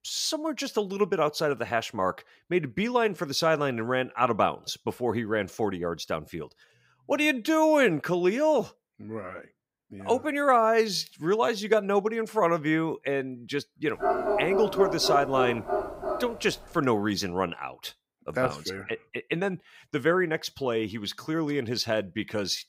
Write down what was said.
somewhere just a little bit outside of the hash mark, made a beeline for the sideline and ran out of bounds before he ran 40 yards downfield. What are you doing, Khalil? Right. Yeah. Open your eyes, realize you got nobody in front of you and just, you know, angle toward the sideline. Don't just for no reason run out and then the very next play, he was clearly in his head because